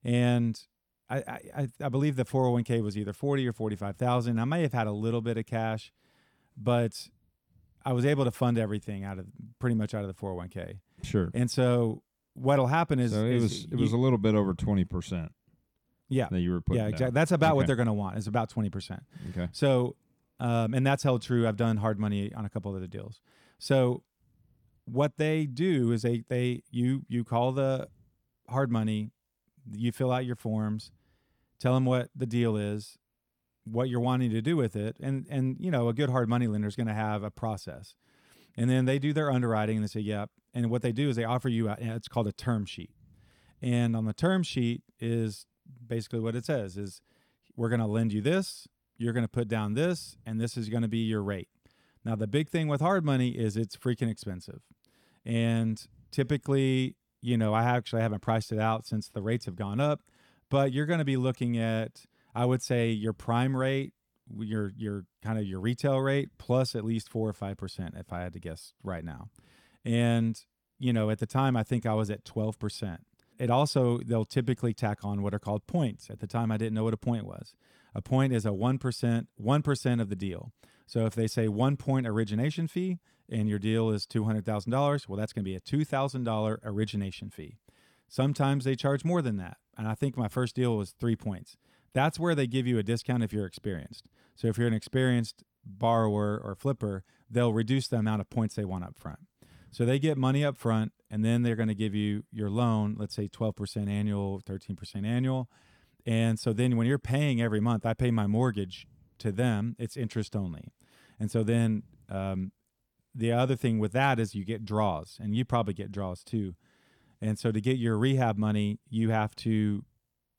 and I I, I believe the four hundred one k was either forty or forty five thousand. I may have had a little bit of cash, but I was able to fund everything out of pretty much out of the four hundred one k. Sure. And so what will happen is so it, was, is it you, was a little bit over twenty percent. Yeah. That you were putting. Yeah, exactly. Down. That's about okay. what they're going to want. It's about twenty percent. Okay. So. Um, and that's held true. I've done hard money on a couple of the deals. So what they do is they, they, you, you call the hard money, you fill out your forms, tell them what the deal is, what you're wanting to do with it. And, and, you know, a good hard money lender is going to have a process and then they do their underwriting and they say, yep. And what they do is they offer you, a, it's called a term sheet. And on the term sheet is basically what it says is we're going to lend you this. You're gonna put down this and this is gonna be your rate. Now, the big thing with hard money is it's freaking expensive. And typically, you know, I actually haven't priced it out since the rates have gone up, but you're gonna be looking at, I would say your prime rate, your your kind of your retail rate, plus at least four or five percent, if I had to guess right now. And, you know, at the time I think I was at 12%. It also they'll typically tack on what are called points. At the time, I didn't know what a point was. A point is a 1%, 1% of the deal. So if they say 1 point origination fee and your deal is $200,000, well that's going to be a $2,000 origination fee. Sometimes they charge more than that. And I think my first deal was 3 points. That's where they give you a discount if you're experienced. So if you're an experienced borrower or flipper, they'll reduce the amount of points they want up front. So they get money up front and then they're going to give you your loan, let's say 12% annual, 13% annual. And so then when you're paying every month, I pay my mortgage to them, it's interest only. And so then um, the other thing with that is you get draws and you probably get draws too. And so to get your rehab money, you have to